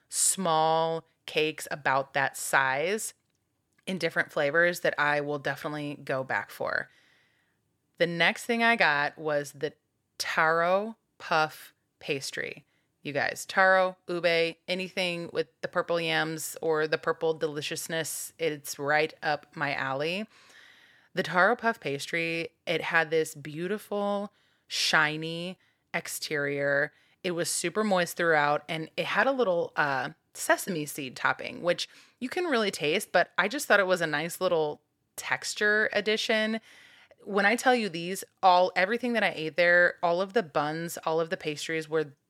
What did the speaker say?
small cakes about that size in different flavors that I will definitely go back for. The next thing I got was the taro puff pastry. You guys, taro, ube, anything with the purple yams or the purple deliciousness, it's right up my alley. The taro puff pastry, it had this beautiful, shiny exterior. It was super moist throughout, and it had a little uh, sesame seed topping, which you can really taste, but I just thought it was a nice little texture addition. When I tell you these all everything that I ate there all of the buns all of the pastries were